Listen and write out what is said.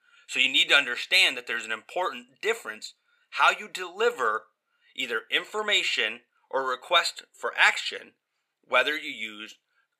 So you need to understand that there's an important difference how you deliver either information or request for action, whether you use